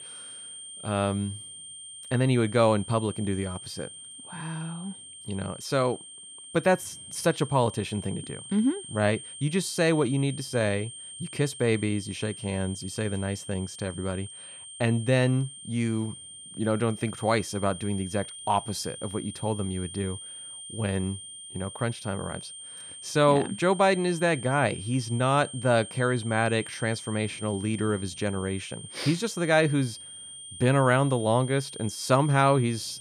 um, and then he would go in public and do the opposite. Wow. You know, so but that's such a politician thing to do mm-hmm. right you just say what you need to say you kiss babies you shake hands you say the nice things to everybody and then you you know don't think twice about doing the exact opposite of what you told them you would do when you know crunch time arrives so yeah. joe biden is that guy he's not the charismatic transformational leader of his generation he's just the guy who's been around the longest, and somehow he's